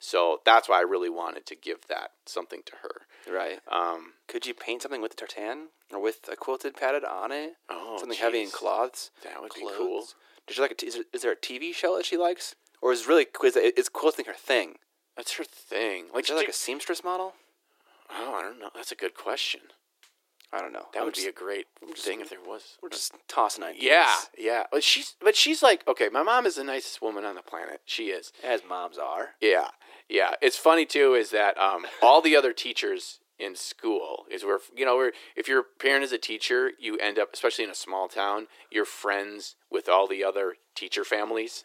so that's why I really wanted to give that something to her. Right? um Could you paint something with the tartan or with a quilted padded on it? Oh, something geez. heavy in cloths. That would clothes. be cool. Did you like? A t- is, there, is there a TV show that she likes, or is really is quilting her thing? That's her thing. Like, is she, like a seamstress model? Oh, I don't know. That's a good question. I don't know. That I would just, be a great thing just, if there was. We're uh, just tossing ideas. Yeah, yeah. But she's but she's like, okay, my mom is the nicest woman on the planet. She is. As moms are. Yeah. Yeah. It's funny too, is that um, all the other teachers in school is where you know, where, if your parent is a teacher, you end up especially in a small town, you're friends with all the other teacher families.